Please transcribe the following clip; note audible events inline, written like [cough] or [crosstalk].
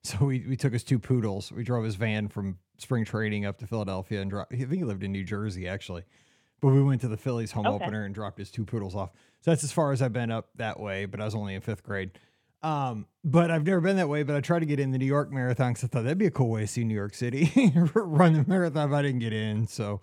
So we we took his two poodles. We drove his van from spring training up to Philadelphia and dropped I think he lived in New Jersey actually. But we went to the Phillies home okay. opener and dropped his two poodles off. So that's as far as I've been up that way, but I was only in fifth grade. Um, but I've never been that way. But I tried to get in the New York Marathon because I thought that'd be a cool way to see New York City. [laughs] Run the marathon, but I didn't get in. So,